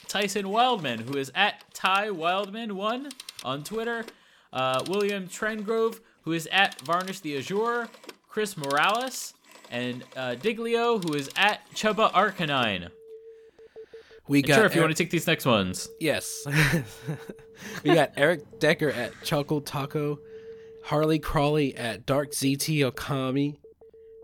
Tyson Wildman, who is at Ty Wildman1 on Twitter, uh, William Trengrove, who is at Varnish the Azure, Chris Morales, and uh, Diglio, who is at Chubba Arcanine. We and got sure if Eric- you want to take these next ones. Yes. we got Eric Decker at Chuckle Taco. Harley Crawley at Dark Z T Okami,